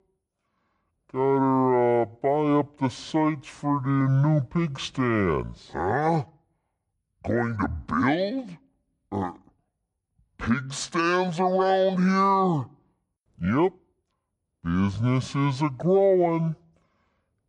Gotta uh, buy up the sites for the new pig stands. Huh? Going to build? Uh, pig stands around here? Yep. Business is a growing.